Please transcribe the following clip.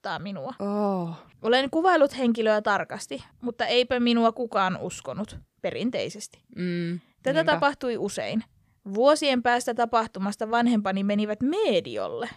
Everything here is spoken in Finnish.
minua. Oh. Olen kuvailut henkilöä tarkasti, mutta eipä minua kukaan uskonut. Perinteisesti. Mm. Tätä Minkä? tapahtui usein. Vuosien päästä tapahtumasta vanhempani menivät mediolle.